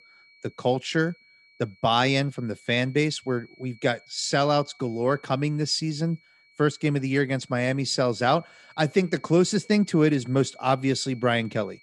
the culture, the buy-in from the fan base where we've got sellouts galore coming this season. First game of the year against Miami sells out. I think the closest thing to it is most obviously Brian Kelly.